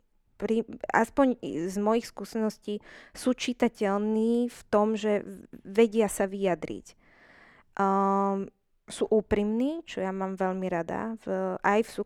Aspoň z mojich skúseností sú čitateľní v tom, že vedia sa vyjadriť. Sú úprimní, čo ja mám veľmi rada, aj v